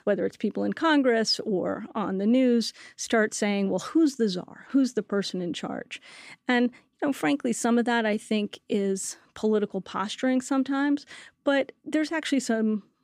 whether it's people in Congress or on the news, start saying, Well, who's the czar? Who's the person in charge? And, you know, frankly, some of that I think is political posturing sometimes, but there's actually some